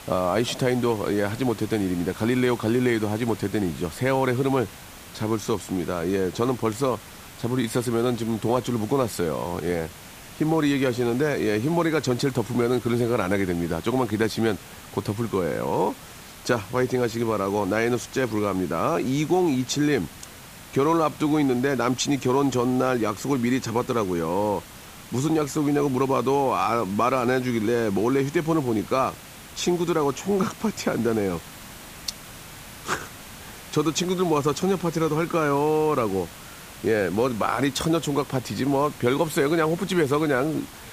하지 못했던 일입니다. 갈릴레오 갈릴레이도 하지 못했던 일이죠. 세월의 흐름을 잡을 수 없습니다. 예. 저는 벌써 잡을 이 있었으면은 지금 동화줄로 묶어놨어요. 예. 흰머리 얘기하시는데, 예. 흰머리가 전체를 덮으면은 그런 생각을 안 하게 됩니다. 조금만 기다리시면 곧 덮을 거예요. 자, 화이팅 하시기 바라고. 나이는 숫자에 불과합니다. 2027님. 결혼을 앞두고 있는데 남친이 결혼 전날 약속을 미리 잡았더라고요. 무슨 약속이냐고 물어봐도 아, 말을 안 해주길래 몰래 휴대폰을 보니까 친구들하고 총각 파티 한 다네요. 저도 친구들 모아서 천녀 파티라도 할까요? 라고. 예, 뭐, 말이 천녀 총각 파티지. 뭐, 별거 없어요. 그냥 호프집에서 그냥,